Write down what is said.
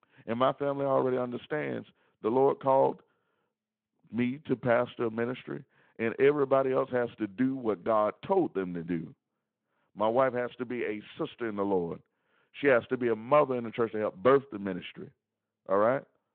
And my family already understands the Lord called me to pastor a ministry, and everybody else has to do what God told them to do. My wife has to be a sister in the Lord. She has to be a mother in the church to help birth the ministry. All right?